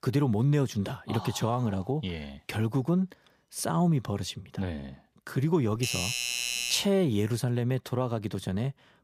그대로 못 내어준다 이렇게 아. 저항을 하고 예. 결국은 싸움이 벌어집니다 네. 그리고 여기서 최예루살렘에 돌아가기도 전에